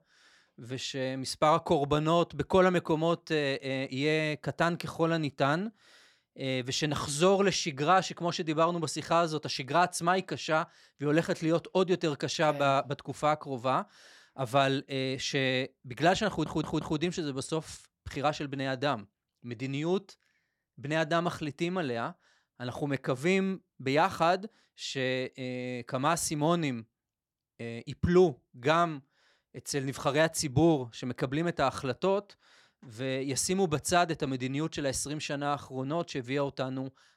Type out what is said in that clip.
ושמספר הקורבנות בכל המקומות אה, אה, יהיה קטן ככל הניתן, אה, ושנחזור לשגרה, שכמו שדיברנו בשיחה הזאת, השגרה עצמה היא קשה, והיא הולכת להיות עוד יותר קשה okay. בתקופה הקרובה, אבל אה, שבגלל שאנחנו יודעים שזה בסוף בחירה של בני אדם, מדיניות, בני אדם מחליטים עליה, אנחנו מקווים ביחד שכמה uh, אסימונים uh, ייפלו גם אצל נבחרי הציבור שמקבלים את ההחלטות וישימו בצד את המדיניות של ה-20 שנה האחרונות שהביאה אותנו